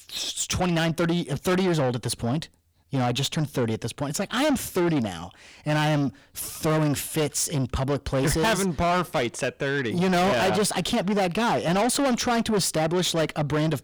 29 30, 30 years old at this point you know, I just turned 30 at this point. It's like I am 30 now, and I am throwing fits in public places. You're having bar fights at 30. You know, yeah. I just I can't be that guy. And also, I'm trying to establish like a brand of